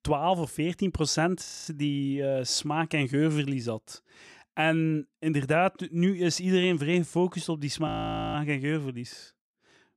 12 of 14% die uh, smaak en geurverlies had. En inderdaad, nu is iedereen vreemd gefocust op die smaak en geurverlies.